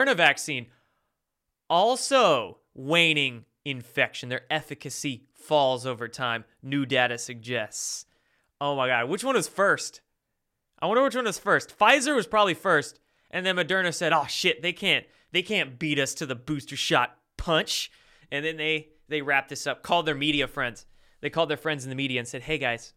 vaccine also waning infection. Their efficacy falls over time. New data suggests. Oh my God. Which one is first? I wonder which one is first. Pfizer was probably first. And then Moderna said, "Oh shit, they can't, they can't beat us to the booster shot punch." And then they they wrapped this up, called their media friends. They called their friends in the media and said, "Hey guys,